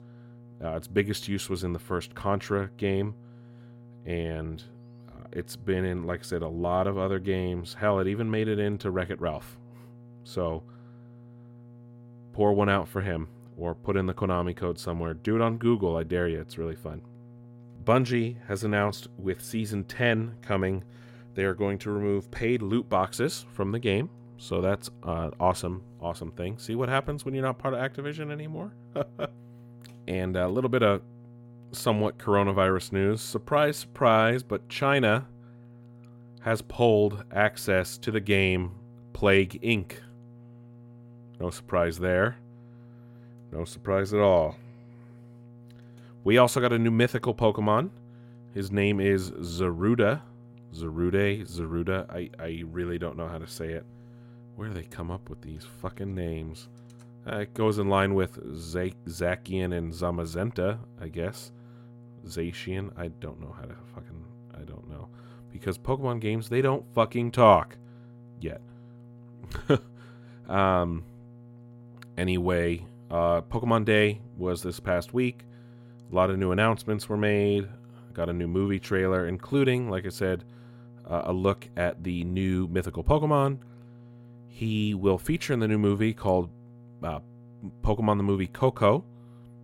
Uh, its biggest use was in the first Contra game, and uh, it's been in, like I said, a lot of other games. Hell, it even made it into Wreck It Ralph. So. Pour one out for him or put in the Konami code somewhere. Do it on Google, I dare you. It's really fun. Bungie has announced with season 10 coming, they are going to remove paid loot boxes from the game. So that's an awesome, awesome thing. See what happens when you're not part of Activision anymore. and a little bit of somewhat coronavirus news. Surprise, surprise, but China has pulled access to the game Plague Inc. No surprise there. No surprise at all. We also got a new mythical Pokemon. His name is Zaruda. Zarude. Zaruda. I, I really don't know how to say it. Where do they come up with these fucking names? Uh, it goes in line with Zakian and Zamazenta, I guess. Zacian. I don't know how to fucking. I don't know. Because Pokemon games, they don't fucking talk. Yet. um anyway, uh, pokemon day was this past week. a lot of new announcements were made. i got a new movie trailer, including, like i said, uh, a look at the new mythical pokemon. he will feature in the new movie called uh, pokemon the movie coco